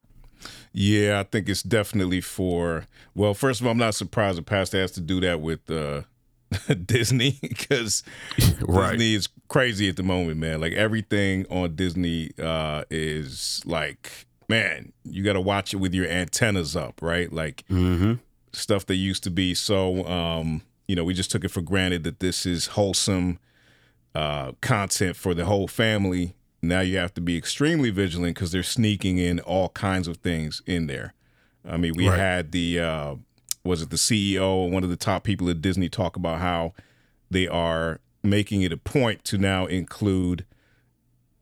Yeah, I think it's definitely for, well, first of all, I'm not surprised the pastor has to do that with, uh, Disney cuz right. Disney is crazy at the moment man like everything on Disney uh is like man you got to watch it with your antennas up right like mm-hmm. stuff that used to be so um you know we just took it for granted that this is wholesome uh content for the whole family now you have to be extremely vigilant cuz they're sneaking in all kinds of things in there i mean we right. had the uh was it the ceo or one of the top people at disney talk about how they are making it a point to now include